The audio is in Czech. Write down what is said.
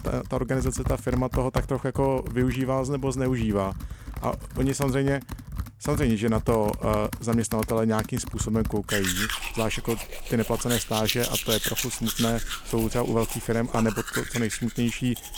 ta, ta organizace, ta firma toho tak trochu jako využívá nebo zneužívá. A oni samozřejmě, samozřejmě že na to zaměstnavatele nějakým způsobem koukají, zvlášť jako ty neplacené stáže, a to je trochu smutné, jsou třeba u velkých firm, a nebo to co nejsmutnější